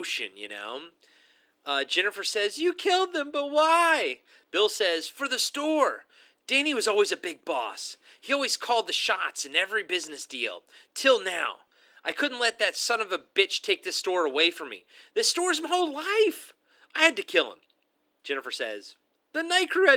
you know uh jennifer says you killed them but why bill says for the store danny was always a big boss he always called the shots in every business deal. Till now. I couldn't let that son of a bitch take this store away from me. This store's my whole life. I had to kill him. Jennifer says, The Night Crew